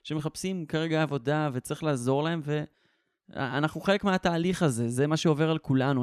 שמחפשים כרגע עבודה וצריך לעזור להם, ואנחנו חלק מהתהליך הזה, זה מה שעובר על כולנו,